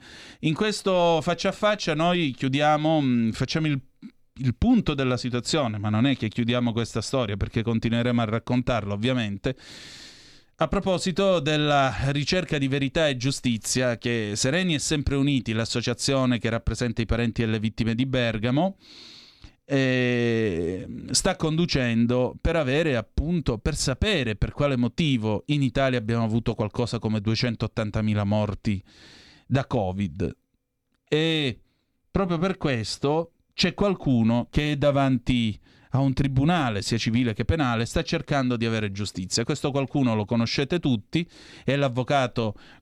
In questo faccia a faccia noi chiudiamo facciamo il il punto della situazione, ma non è che chiudiamo questa storia perché continueremo a raccontarla, ovviamente, a proposito della ricerca di verità e giustizia che Sereni e Sempre Uniti, l'associazione che rappresenta i parenti e le vittime di Bergamo, eh, sta conducendo per, avere, appunto, per sapere per quale motivo in Italia abbiamo avuto qualcosa come 280.000 morti da Covid. E proprio per questo... C'è qualcuno che è davanti a un tribunale, sia civile che penale, sta cercando di avere giustizia. Questo qualcuno lo conoscete tutti: è l'avvocato